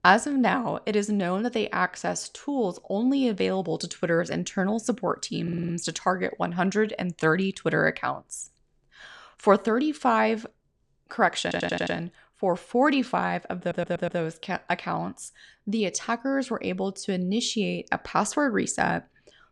As of now, it is known that they access tools only available to Twitter's internal support teams to target 130 Twitter accounts. For 35, correction. For 45 of those ca- accounts, the attackers were able to initiate a password reset,